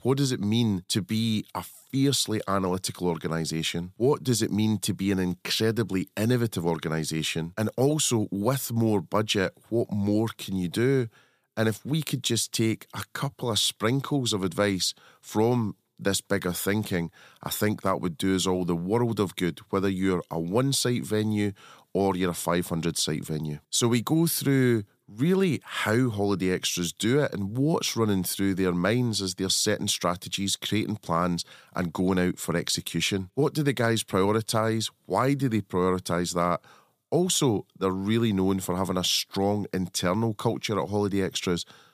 does it mean to be a fiercely analytical organisation? What does it mean to be an incredibly innovative organisation? And also, with more budget, what more can you do? And if we could just take a couple of sprinkles of advice from this bigger thinking, I think that would do us all the world of good, whether you're a one site venue or you're a 500 site venue. So, we go through really how Holiday Extras do it and what's running through their minds as they're setting strategies, creating plans, and going out for execution. What do the guys prioritize? Why do they prioritize that? Also, they're really known for having a strong internal culture at Holiday Extras.